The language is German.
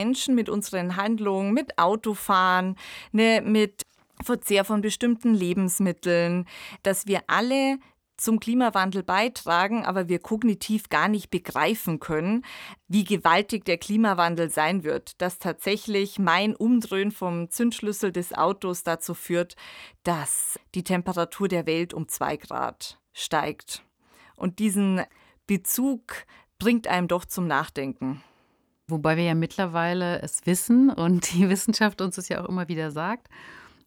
mit unseren Handlungen, mit Autofahren, ne, mit Verzehr von bestimmten Lebensmitteln, dass wir alle zum Klimawandel beitragen, aber wir kognitiv gar nicht begreifen können, wie gewaltig der Klimawandel sein wird. Dass tatsächlich mein Umdrehen vom Zündschlüssel des Autos dazu führt, dass die Temperatur der Welt um zwei Grad steigt. Und diesen Bezug bringt einem doch zum Nachdenken. Wobei wir ja mittlerweile es wissen und die Wissenschaft uns es ja auch immer wieder sagt.